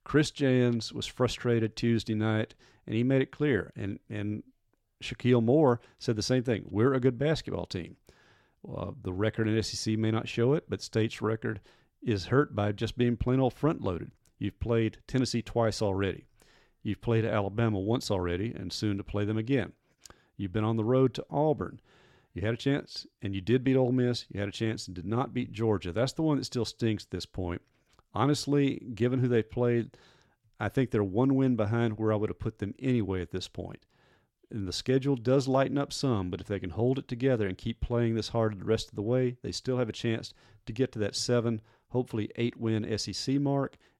Chris Jans was frustrated Tuesday night, and he made it clear. And and Shaquille Moore said the same thing. We're a good basketball team. Uh, the record in SEC may not show it, but State's record is hurt by just being plain old front loaded. You've played Tennessee twice already. You've played Alabama once already, and soon to play them again. You've been on the road to Auburn. You had a chance, and you did beat Ole Miss. You had a chance and did not beat Georgia. That's the one that still stinks at this point. Honestly, given who they've played, I think they're one win behind where I would have put them anyway at this point. And the schedule does lighten up some, but if they can hold it together and keep playing this hard the rest of the way, they still have a chance to get to that seven, hopefully eight win SEC mark,